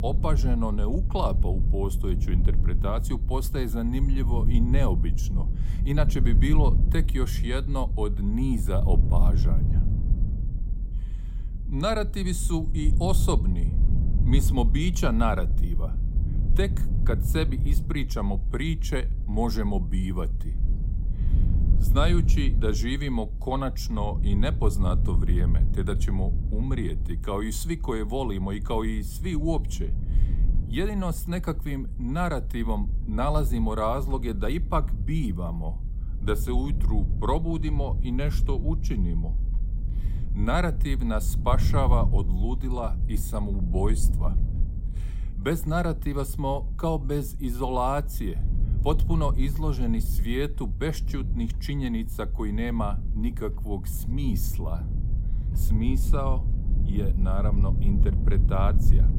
opaženo ne uklapa u postojeću interpretaciju postaje zanimljivo i neobično inače bi bilo tek još jedno od niza opažanja narativi su i osobni mi smo bića narativa tek kad sebi ispričamo priče možemo bivati Znajući da živimo konačno i nepoznato vrijeme, te da ćemo umrijeti kao i svi koje volimo i kao i svi uopće, jedino s nekakvim narativom nalazimo razloge da ipak bivamo, da se ujutru probudimo i nešto učinimo. Narativ nas spašava od ludila i samoubojstva. Bez narativa smo kao bez izolacije, potpuno izloženi svijetu bešćutnih činjenica koji nema nikakvog smisla. Smisao je naravno interpretacija.